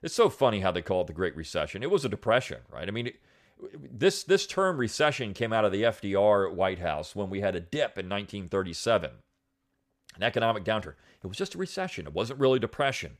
It's so funny how they call it the Great Recession. It was a depression, right? I mean, it, this, this term recession came out of the fdr white house when we had a dip in 1937 an economic downturn it was just a recession it wasn't really depression